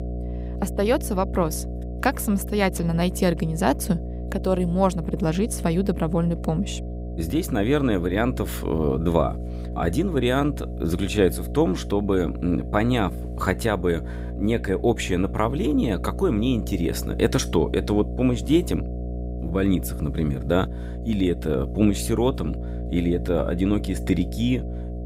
Остается вопрос, как самостоятельно найти организацию, которой можно предложить свою добровольную помощь. Здесь, наверное, вариантов два. Один вариант заключается в том, чтобы поняв хотя бы некое общее направление, какое мне интересно, это что? Это вот помощь детям в больницах, например, да? Или это помощь сиротам, или это одинокие старики?